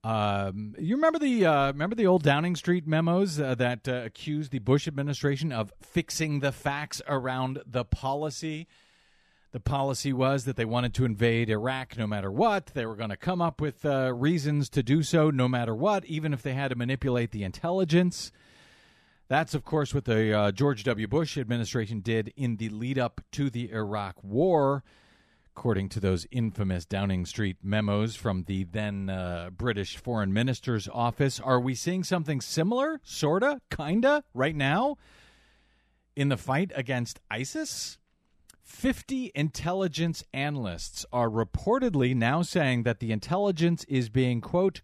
you remember the uh, remember the old Downing Street memos uh, that uh, accused the Bush administration of fixing the facts around the policy. The policy was that they wanted to invade Iraq no matter what. they were going to come up with uh, reasons to do so no matter what, even if they had to manipulate the intelligence. That's, of course, what the uh, George W. Bush administration did in the lead up to the Iraq War, according to those infamous Downing Street memos from the then uh, British Foreign Minister's office. Are we seeing something similar, sorta, kinda, right now in the fight against ISIS? 50 intelligence analysts are reportedly now saying that the intelligence is being, quote,